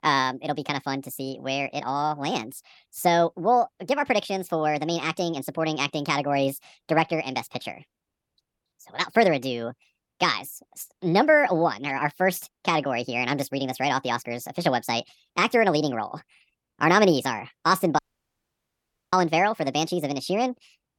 Um, it'll be kind of fun to see where it all lands. So, we'll give our predictions for the main acting and supporting acting categories director and best pitcher. So, without further ado, guys, number one or our first category here, and I'm just reading this right off the Oscars official website actor in a leading role. Our nominees are Austin Butler Colin Farrell for the Banshees of Inishirin,